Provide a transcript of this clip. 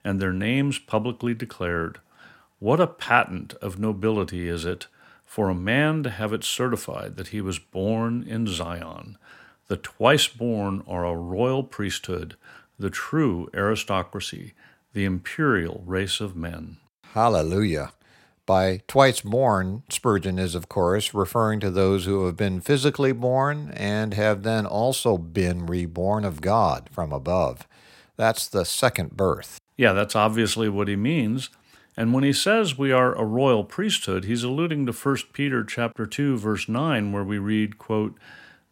and their names publicly declared. What a patent of nobility is it for a man to have it certified that he was born in Zion! The twice born are a royal priesthood, the true aristocracy the imperial race of men. Hallelujah by twice born Spurgeon is of course referring to those who have been physically born and have then also been reborn of God from above. That's the second birth. Yeah, that's obviously what he means and when he says we are a royal priesthood, he's alluding to First Peter chapter 2 verse 9 where we read quote,